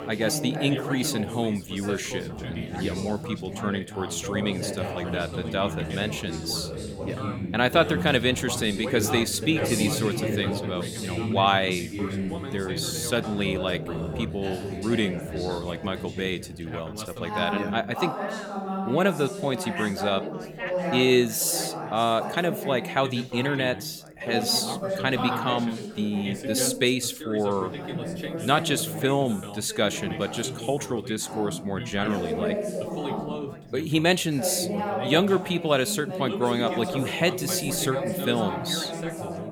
I guess the increase in home viewership and, and you yeah. know, more people turning towards streaming and stuff like that that douthat mentions. Yeah. And I thought they're kind of interesting because they speak to these sorts of things about, you know, why there's suddenly like people rooting for like Michael Bay to do well and stuff like that. And yeah. I, I think one of the points he brings up is uh, kind of like how the internet has kind of become the the space for not just film discussion but just cultural discourse more generally yeah. like he mentions younger people at a certain point growing up like you had to see certain films